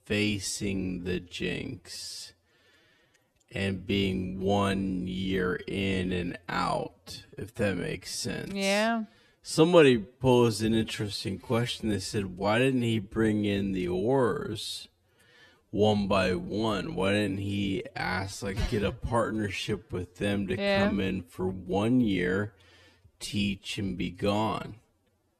facing the jinx and being one year in and out, if that makes sense. Yeah. Somebody posed an interesting question. They said, why didn't he bring in the oars? one by one why didn't he ask like get a partnership with them to yeah. come in for one year teach and be gone